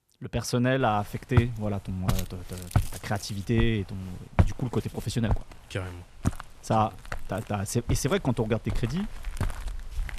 le personnel a affecté voilà ton, ton, ton ta, ta, ta créativité et ton et du coup le côté professionnel quoi carrément ça t'as, t'as, c'est, et c'est vrai que quand on regarde tes crédits